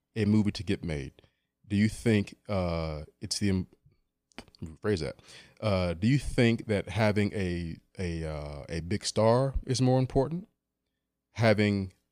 a movie to get made? Do you think uh it's the phrase that. Uh, do you think that having a a uh, a big star is more important? Having